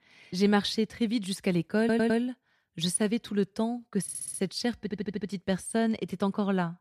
J'ai marché très vite jusqu'à l'école. Je savais tout le temps que cette chère petite personne était encore là,